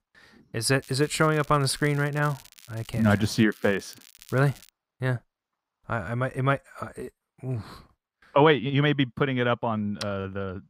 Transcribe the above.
Is it is it showing up on the screen right now? I can't. No, ju- I just see your face. Really? Yeah. I, I might it might uh, it, Oh wait, you may be putting it up on uh the